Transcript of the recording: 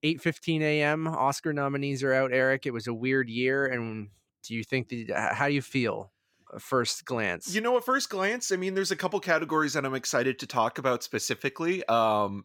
8, 15am Oscar nominees are out. Eric, it was a weird year. And do you think that, you, how do you feel? First glance, you know, at first glance, I mean, there's a couple categories that I'm excited to talk about specifically, um,